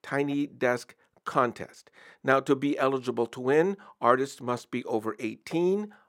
tiny contest. Now to be eligible to win, artists must be over 18,